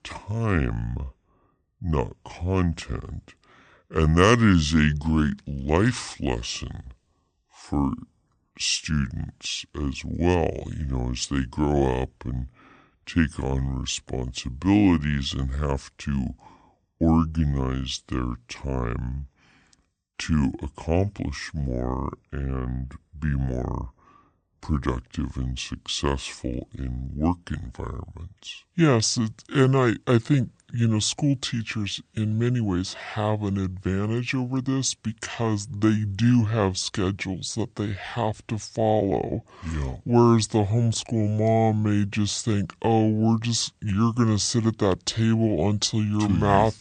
time, not content. And that is a great life lesson for. Students, as well, you know, as they grow up and take on responsibilities and have to organize their time to accomplish more and be more. Productive and successful in work environments. Yes. It, and I, I think, you know, school teachers in many ways have an advantage over this because they do have schedules that they have to follow. Yeah. Whereas the homeschool mom may just think, oh, we're just, you're going to sit at that table until your math